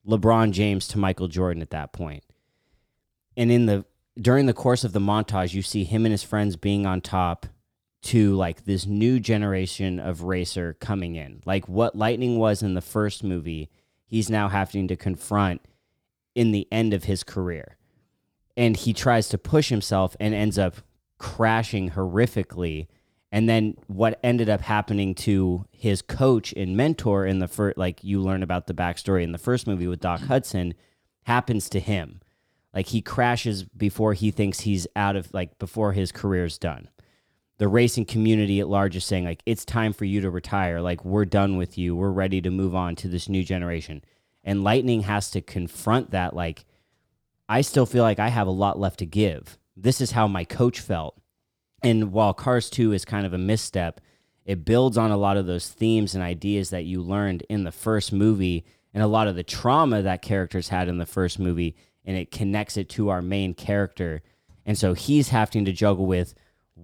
lebron james to michael jordan at that point point. and in the during the course of the montage you see him and his friends being on top to like this new generation of racer coming in like what lightning was in the first movie he's now having to confront in the end of his career and he tries to push himself and ends up crashing horrifically and then what ended up happening to his coach and mentor in the first like you learn about the backstory in the first movie with doc hudson happens to him like he crashes before he thinks he's out of like before his career's done the racing community at large is saying like it's time for you to retire like we're done with you we're ready to move on to this new generation and lightning has to confront that like i still feel like i have a lot left to give this is how my coach felt and while Cars 2 is kind of a misstep, it builds on a lot of those themes and ideas that you learned in the first movie and a lot of the trauma that characters had in the first movie. And it connects it to our main character. And so he's having to juggle with